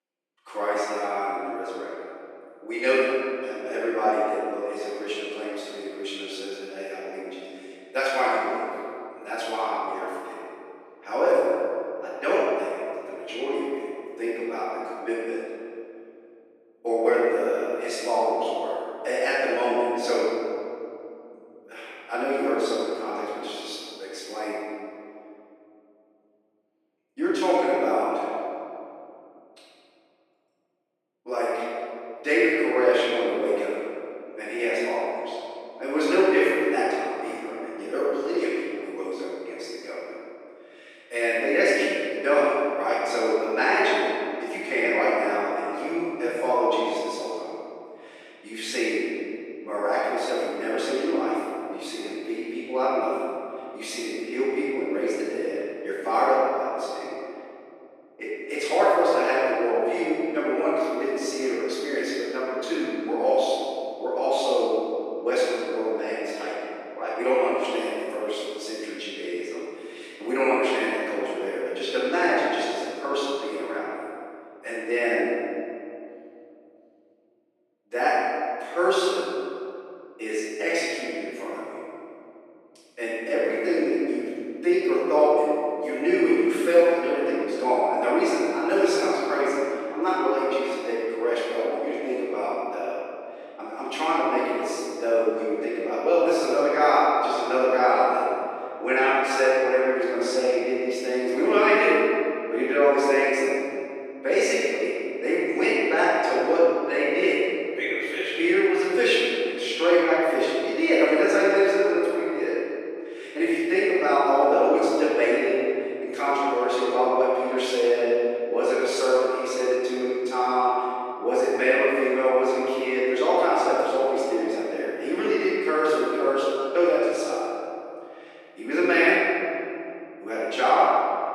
Christ dying and the resurrected. We know that. And everybody that is a Christian or claims to be a Christian or says that, hey, I believe in Jesus, that's why you believe. And that's why we are forgiven. However, I don't think that the majority of people think about the commitment – or where the, his followers were at the moment. So, I know you heard some of the context, but just to explain, you're talking about like David Koresh going to Waco, and he has followers, and it was no different in that time either. I mean, yeah, there are plenty of people who rose up against the government, and they'd execute them. They're done, right? So imagine. If you can, right now, that you have followed Jesus this whole time. You've seen miraculous stuff you've never seen in your life. You've seen him feed people out of nothing. You've seen him heal people and raise the dead. You're fired up about this dude. It, it's hard for us to have the worldview, number one, because we didn't see it or experience it. But number two, we're also, we're also Western romance type people, right? We don't understand first century Judaism and we don't understand that culture there. But just imagine just as a person being around that. And then that person is executed in front of you, and everything that you think or thought and you knew and you felt and everything was gone. And the reason I know this sounds crazy, I'm not relating Jesus, to David Koresh, but I want you to think about the. I'm, I'm trying to make it as though you would think about. Well, this is another guy. He's just another guy that went out and said whatever he was going to say. He did these things. We don't know how he did it, but he did all these things and. Basically, they went back to what they did. Peter was fishing. Peter was a fisherman. He went straight back to fishing. He did. I mean, that's how he made his living. That's what he did. And if you think about, although it's debated and controversial about what Peter said, was it a servant he said it to at the time? Was it male or female? Was it a kid? There's all kinds of stuff. There's all these theories out there. He really didn't curse or he cursed. Throw that to the side. He was a man who had a job,